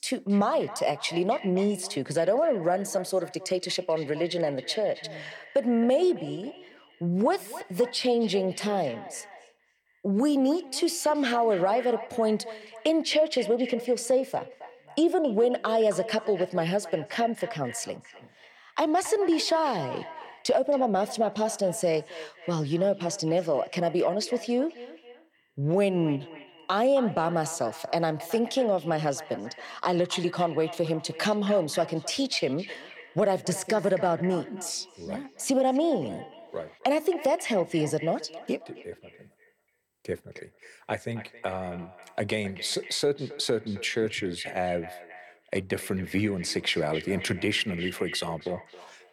to, might actually, not needs to, because I don't want to run some sort of dictatorship on religion and the church. Mm. But maybe with the changing times, we need to somehow arrive at a point in churches where we can feel safer. Mm. Even when I, as a couple with my husband, come for counseling, mm. I mustn't be shy to open up my mouth to my pastor and say, Well, you know, Pastor Neville, can I be honest with you? When i am by myself and i'm thinking of my husband i literally can't wait for him to come home so i can teach him what i've I discovered about right. me. right see what i mean right. right and i think that's healthy is it not yep De- definitely definitely i think um again c- certain certain churches have a different view on sexuality and traditionally for example uh